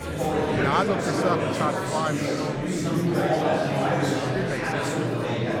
Now, I looked this up and tried to find this in other places, and it didn't make sense to me.